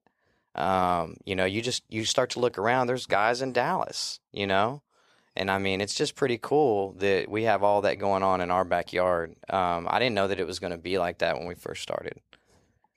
um, you know you just you start to look around there's guys in dallas you know and I mean, it's just pretty cool that we have all that going on in our backyard. Um, I didn't know that it was going to be like that when we first started.